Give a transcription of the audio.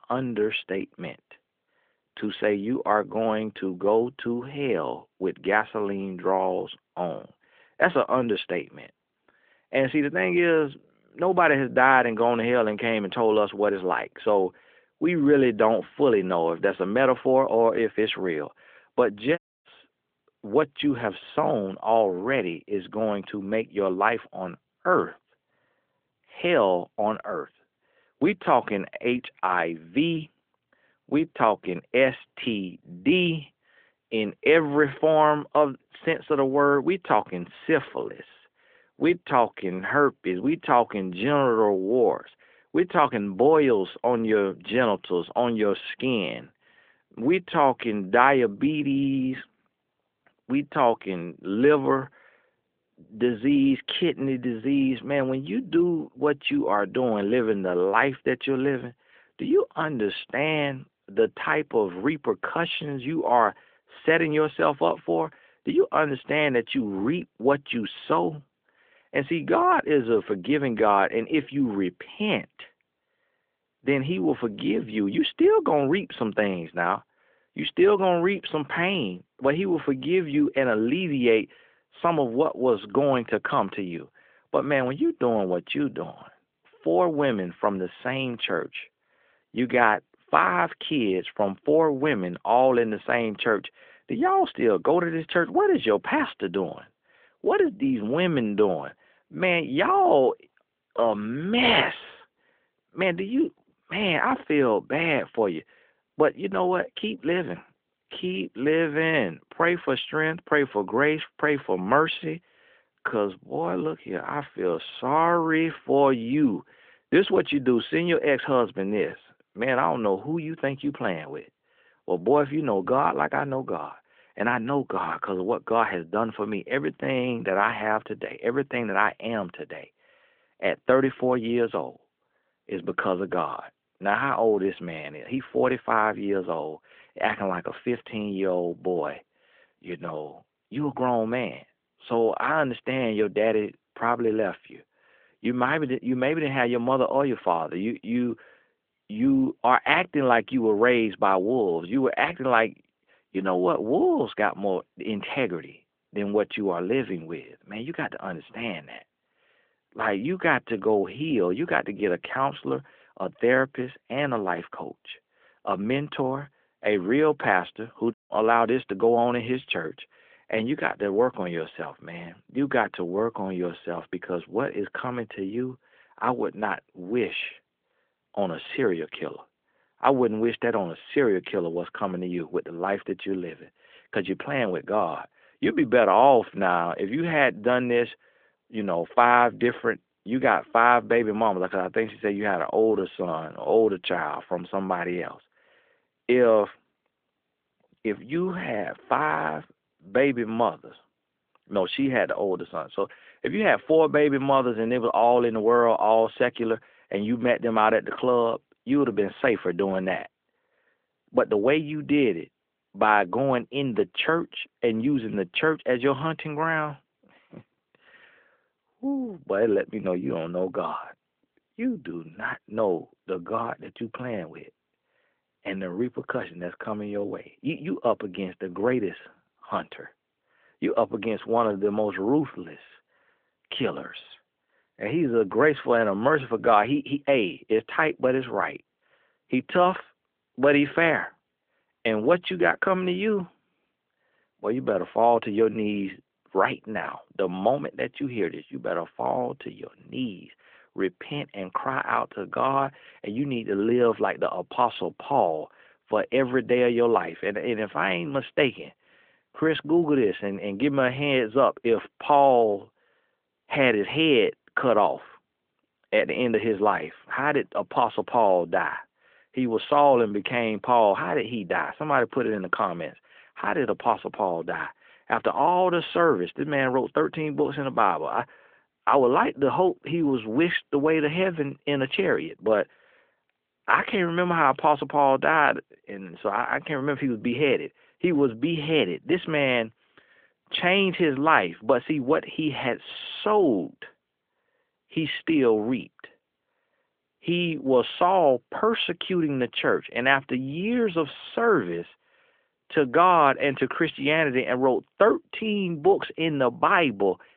understatement to say you are going to go to hell with gasoline draws on. That's an understatement. And see, the thing is, nobody has died and gone to hell and came and told us what it's like. So we really don't fully know if that's a metaphor or if it's real. But just what you have sown already is going to make your life on earth hell on earth. We're talking HIV. We're talking STD in every form of sense of the word. We're talking syphilis. We're talking herpes. We're talking genital wars. We're talking boils on your genitals, on your skin. We're talking diabetes. We're talking liver disease, kidney disease. Man, when you do what you are doing, living the life that you're living, do you understand the type of repercussions you are setting yourself up for? Do you understand that you reap what you sow? And see, God is a forgiving God. And if you repent, then he will forgive you. You still gonna reap some things now. You still gonna reap some pain. But he will forgive you and alleviate some of what was going to come to you. But man, when you doing what you're doing, four women from the same church, you got five kids from four women all in the same church. Do y'all still go to this church? What is your pastor doing? What is these women doing? Man, y'all a mess. Man, do you? Man, I feel bad for you. But you know what? Keep living. Keep living. Pray for strength. Pray for grace. Pray for mercy. Because, boy, look here. I feel sorry for you. This is what you do. Send your ex husband this. Man, I don't know who you think you're playing with. Well, boy, if you know God like I know God, and I know God because of what God has done for me, everything that I have today, everything that I am today at 34 years old is because of God. Now, how old this man is? He's forty-five years old, acting like a fifteen-year-old boy. You know, you a grown man. So I understand your daddy probably left you. You might be, you maybe didn't have your mother or your father. You, you, you are acting like you were raised by wolves. You were acting like, you know what? Wolves got more integrity than what you are living with, man. You got to understand that. Like, you got to go heal. You got to get a counselor a therapist and a life coach a mentor a real pastor who don't allow this to go on in his church. and you got to work on yourself man you got to work on yourself because what is coming to you i would not wish on a serial killer i wouldn't wish that on a serial killer was coming to you with the life that you're living because you're playing with god you'd be better off now if you had done this you know five different you got five baby mamas because i think she said you had an older son older child from somebody else if if you had five baby mothers no she had the older son so if you had four baby mothers and they was all in the world all secular and you met them out at the club you'd have been safer doing that but the way you did it by going in the church and using the church as your hunting ground but let me know you don't know God. You do not know the God that you playing with, and the repercussion that's coming your way. You you up against the greatest hunter. You up against one of the most ruthless killers, and he's a graceful and a merciful God. He he a is tight but is right. He tough but he fair. And what you got coming to you? Boy, you better fall to your knees. Right now, the moment that you hear this, you better fall to your knees, repent, and cry out to God. And you need to live like the Apostle Paul for every day of your life. And, and if I ain't mistaken, Chris, Google this and, and give me a heads up if Paul had his head cut off at the end of his life. How did Apostle Paul die? He was Saul and became Paul. How did he die? Somebody put it in the comments. How did Apostle Paul die? After all the service, this man wrote 13 books in the Bible. I, I would like to hope he was wished the way to heaven in a chariot, but I can't remember how Apostle Paul died, and so I, I can't remember if he was beheaded. He was beheaded. This man changed his life, but see what he had sold, he still reaped. He was Saul persecuting the church, and after years of service, to God and to Christianity and wrote 13 books in the Bible,